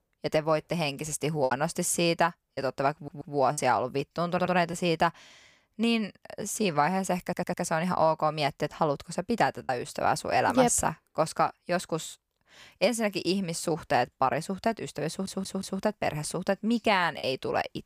ja te voitte henkisesti huonosti siitä ja te vuosi vaikka vuosia ollut vittuuntuneita siitä, niin siinä vaiheessa ehkä se on ihan ok miettiä, että haluatko sä pitää tätä ystävää sun elämässä, Jep. koska joskus ensinnäkin ihmissuhteet, parisuhteet, ystävyyssuhteet, perhesuhteet, mikään ei tule